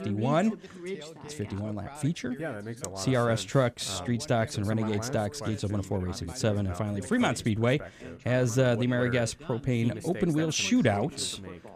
One. It's fifty one lap feature. CRS Trucks, Street Stocks, and Renegade Stocks, Gates of 104 Racing at 7. And finally, Fremont Speedway has uh, the Amerigas Propane Open Wheel Shootout, uh,